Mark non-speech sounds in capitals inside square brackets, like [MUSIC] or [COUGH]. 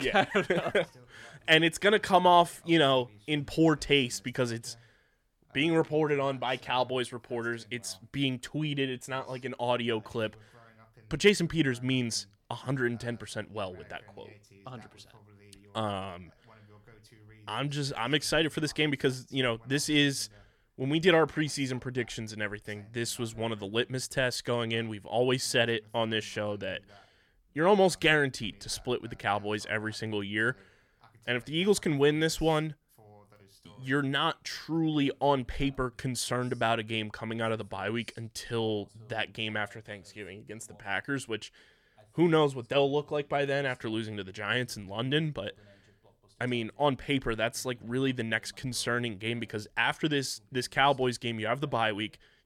yeah I don't know. [LAUGHS] and it's gonna come off you know in poor taste because it's being reported on by cowboys reporters it's being tweeted it's not like an audio clip but jason peters means 110% well with that quote 100% um i'm just i'm excited for this game because you know this is when we did our preseason predictions and everything, this was one of the litmus tests going in. We've always said it on this show that you're almost guaranteed to split with the Cowboys every single year. And if the Eagles can win this one, you're not truly on paper concerned about a game coming out of the bye week until that game after Thanksgiving against the Packers, which who knows what they'll look like by then after losing to the Giants in London. But. I mean, on paper, that's like really the next concerning game because after this this Cowboys game, you have the bye week.